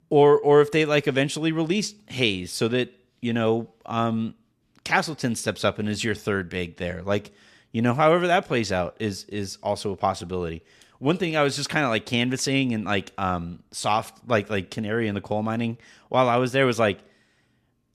or or if they like eventually release hayes so that you know um castleton steps up and is your third big there like you know however that plays out is is also a possibility one thing I was just kind of like canvassing and like um soft like like canary in the coal mining while I was there was like,